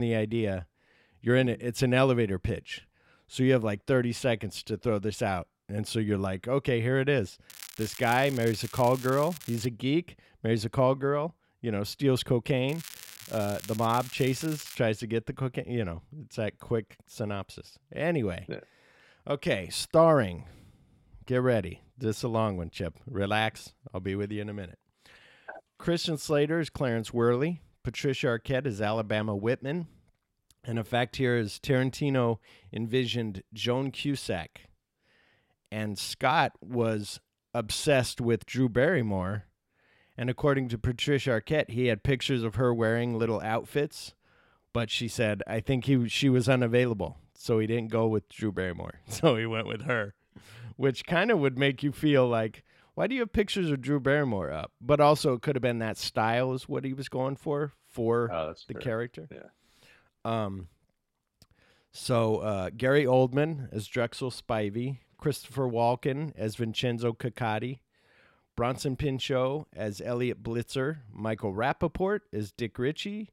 the idea, you're in it. It's an elevator pitch. So you have like 30 seconds to throw this out. And so you're like, okay, here it is. This guy marries a call girl. He's a geek, marries a call girl, you know, steals cocaine. Uh, the mob chases, tries to get the cooking. You know, it's that quick synopsis. Anyway, yeah. okay, starring. Get ready. This is a long one, Chip. Relax. I'll be with you in a minute. Christian Slater is Clarence Worley. Patricia Arquette is Alabama Whitman. And in fact here is Tarantino envisioned Joan Cusack. And Scott was obsessed with Drew Barrymore. And according to Patricia Arquette, he had pictures of her wearing little outfits, but she said, I think he she was unavailable. So he didn't go with Drew Barrymore. So he went with her, which kind of would make you feel like, why do you have pictures of Drew Barrymore up? But also, it could have been that style is what he was going for for oh, the fair. character. Yeah. Um, so uh, Gary Oldman as Drexel Spivey, Christopher Walken as Vincenzo Cacati. Bronson Pinchot as Elliot Blitzer. Michael Rappaport as Dick Ritchie.